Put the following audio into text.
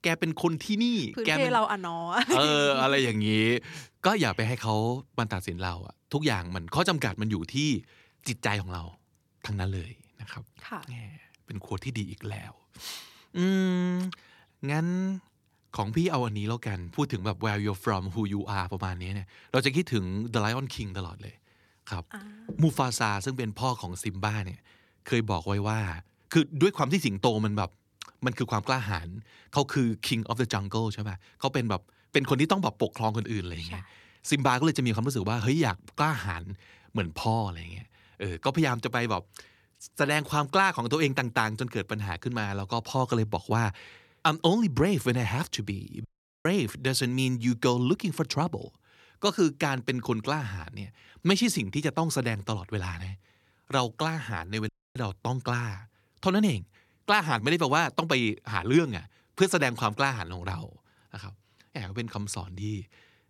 แกเป็นคนที่นี่แก้ป็นเราอนาออะไรอย่างนี้ก็อย่าไปให้เขาบรรดาสินเราอะทุกอย่างมันข้อจากัดมันอยู่ที่จิตใจของเราทั้งนั้นเลยนะครับค่ะเป็นข้ดที่ดีอีกแล้วอมงั้นของพี่เอาอันนี้แล้วกันพูดถึงแบบ where you r e from who you are ประมาณนี้เนี่ยเราจะคิดถึง the lion king ตลอดเลยครับมูฟาซาซึ่งเป็นพ่อของซิมบ้าเนี่ยเคยบอกไว้ว่าคือด้วยความที่สิงโตมันแบบมันคือความกล้าหาญเขาคือ king of the jungle ใช่ไหมเขาเป็นแบบเป็นคนที่ต้องแบบปกครองคนอื่นเลยางซิมบาก็เลยจะมีความรู้สึกว่าเฮ้ยอยากกล้าหาญเหมือนพ่ออะไรเงี้ยเออก็พยายามจะไปแบบแสดงความกล้าของตัวเองต่างๆจนเกิดปัญหาขึ้นมาแล้วก็พ่อก็เลยบอกว่า I'm only brave when I have to be brave doesn't mean you go looking for trouble ก็คือการเป็นคนกล้าหาญเนี่ยไม่ใช่สิ่งที่จะต้องแสดงตลอดเวลาเนะเรากล้าหาญในเวี่เราต้องกล้าเท่านั้นเองกล้าหาญไม่ได้แปลว,ว่าต้องไปหารเรื่องอะ่ะเพื่อแสดงความกล้าหาญของเรานะครับแหมเป็นคําสอนที